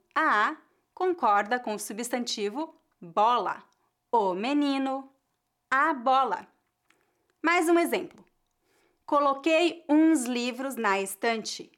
a, concorda com o substantivo bola. O menino, a bola. Mais um exemplo. Coloquei uns livros na estante.